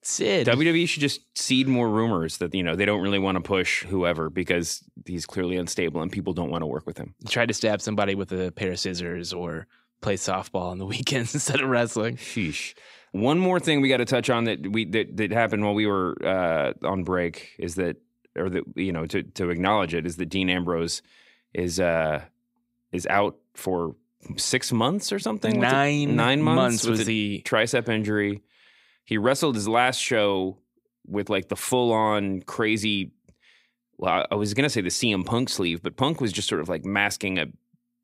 It WWE should just seed more rumors that you know they don't really want to push whoever because he's clearly unstable and people don't want to work with him. Try to stab somebody with a pair of scissors or play softball on the weekends instead of wrestling. Sheesh, one more thing we got to touch on that we that, that happened while we were uh on break is that or that you know to to acknowledge it is that Dean Ambrose is uh is out for six months or something nine, with nine months, months with the tricep injury. He wrestled his last show with like the full-on crazy. Well, I was gonna say the CM Punk sleeve, but Punk was just sort of like masking a.